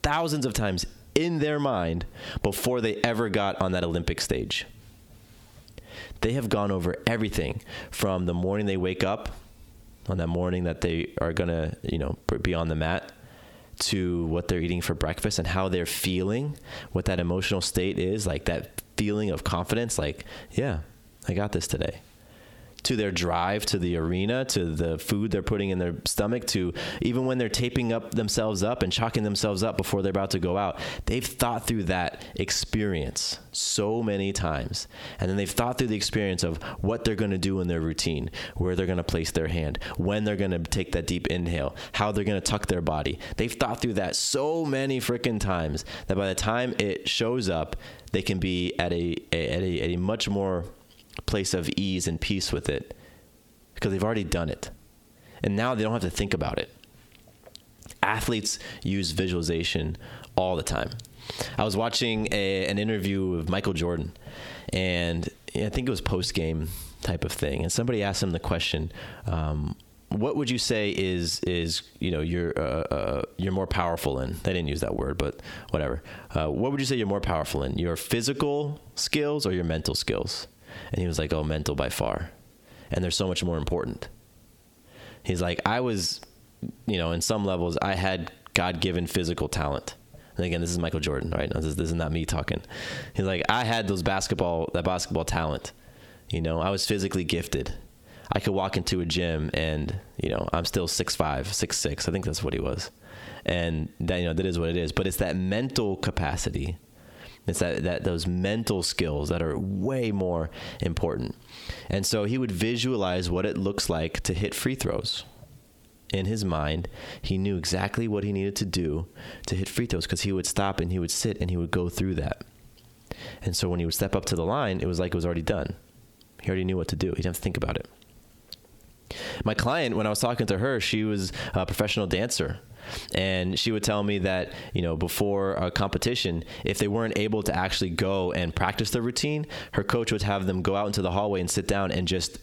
thousands of times in their mind before they ever got on that olympic stage they have gone over everything from the morning they wake up on that morning that they are going to you know be on the mat to what they're eating for breakfast and how they're feeling what that emotional state is like that feeling of confidence like yeah i got this today to their drive, to the arena, to the food they're putting in their stomach, to even when they're taping up themselves up and chalking themselves up before they're about to go out, they've thought through that experience so many times. And then they've thought through the experience of what they're gonna do in their routine, where they're gonna place their hand, when they're gonna take that deep inhale, how they're gonna tuck their body. They've thought through that so many freaking times that by the time it shows up, they can be at a, a, a, a much more Place of ease and peace with it, because they've already done it, and now they don't have to think about it. Athletes use visualization all the time. I was watching a, an interview with Michael Jordan, and I think it was post-game type of thing. And somebody asked him the question, um, "What would you say is is you know you're uh, uh, you're more powerful in?" They didn't use that word, but whatever. Uh, what would you say you're more powerful in? Your physical skills or your mental skills? and he was like oh mental by far and they're so much more important he's like i was you know in some levels i had god-given physical talent and again this is michael jordan right no, this, this is not me talking he's like i had those basketball that basketball talent you know i was physically gifted i could walk into a gym and you know i'm still six five six six i think that's what he was and that you know that is what it is but it's that mental capacity it's that, that those mental skills that are way more important and so he would visualize what it looks like to hit free throws in his mind he knew exactly what he needed to do to hit free throws because he would stop and he would sit and he would go through that and so when he would step up to the line it was like it was already done he already knew what to do he didn't have to think about it. my client when i was talking to her she was a professional dancer and she would tell me that you know before a competition if they weren't able to actually go and practice the routine her coach would have them go out into the hallway and sit down and just